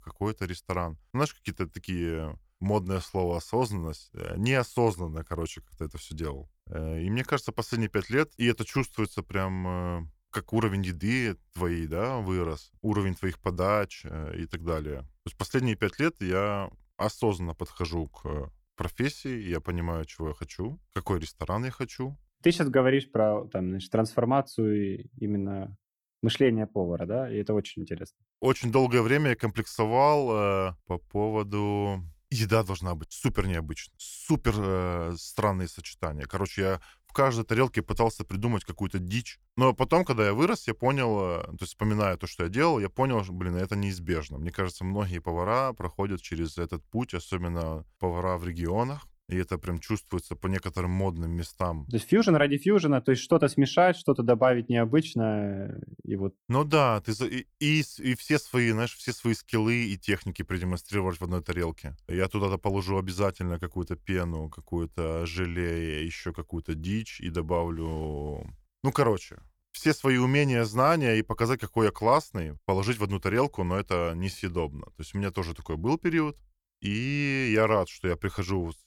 какой это ресторан. Знаешь, какие-то такие модные слова «осознанность»? Неосознанно, короче, как-то это все делал. И мне кажется, последние пять лет, и это чувствуется прям, как уровень еды твоей да, вырос, уровень твоих подач и так далее. То есть последние пять лет я осознанно подхожу к профессии, я понимаю, чего я хочу, какой ресторан я хочу. Ты сейчас говоришь про там, значит, трансформацию именно мышления повара, да? И это очень интересно. Очень долгое время я комплексовал э, по поводу... Еда должна быть супер необычной, супер э, странные сочетания. Короче, я в каждой тарелке пытался придумать какую-то дичь. Но потом, когда я вырос, я понял, то есть вспоминая то, что я делал, я понял, что, блин, это неизбежно. Мне кажется, многие повара проходят через этот путь, особенно повара в регионах. И это прям чувствуется по некоторым модным местам. То есть фьюжн ради фьюжена, то есть что-то смешать, что-то добавить необычно, и вот... Ну да, ты и, и, и все свои, знаешь, все свои скиллы и техники продемонстрировать в одной тарелке. Я туда-то положу обязательно какую-то пену, какую-то желе, еще какую-то дичь, и добавлю... Ну, короче, все свои умения, знания, и показать, какой я классный, положить в одну тарелку, но это несъедобно. То есть у меня тоже такой был период, и я рад, что я прихожу